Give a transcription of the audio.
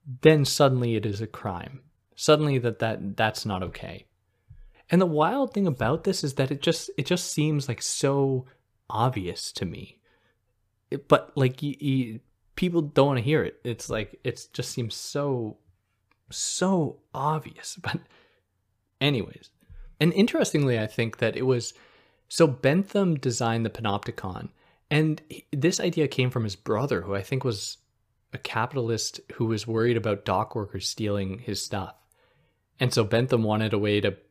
then suddenly it is a crime. Suddenly that, that that's not okay. And the wild thing about this is that it just, it just seems like so obvious to me, but like you, you, people don't want to hear it. It's like, it just seems so, so obvious. But anyways, and interestingly, I think that it was, so Bentham designed the Panopticon and he, this idea came from his brother, who I think was a capitalist who was worried about dock workers stealing his stuff. And so Bentham wanted a way to,